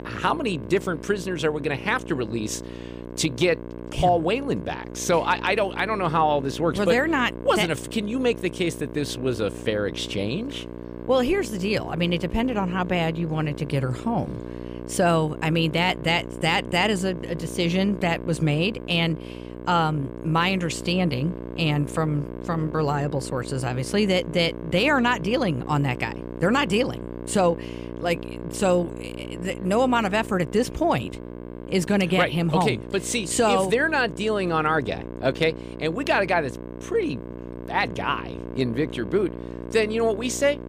how many different prisoners are we going to have to release to get – Damn. Paul Whelan back. So I, I don't I don't know how all this works, well, but they're not. Wasn't that, a f- can you make the case that this was a fair exchange? Well, here's the deal. I mean, it depended on how bad you wanted to get her home. So, I mean, that that that that is a, a decision that was made. And um, my understanding and from from reliable sources, obviously, that that they are not dealing on that guy. They're not dealing. So like so th- no amount of effort at this point. Is going to get him home. Okay, but see, if they're not dealing on our guy, okay, and we got a guy that's pretty bad guy in Victor Boot, then you know what we say?